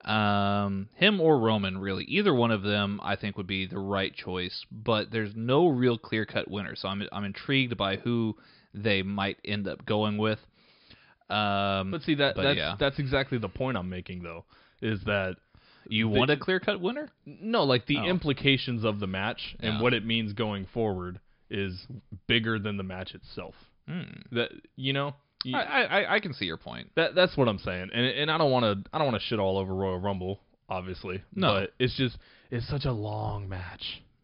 um, him or Roman really. Either one of them, I think, would be the right choice, but there's no real clear cut winner. So I'm I'm intrigued by who they might end up going with. Um But see that but that's yeah. that's exactly the point I'm making though, is that you the, want a clear cut winner? No, like the oh. implications of the match and yeah. what it means going forward is bigger than the match itself. Mm. That you know? Yeah. I, I, I can see your point. That, that's what I'm saying, and and I don't want to I don't want to shit all over Royal Rumble. Obviously, no. But it's just it's such a long match.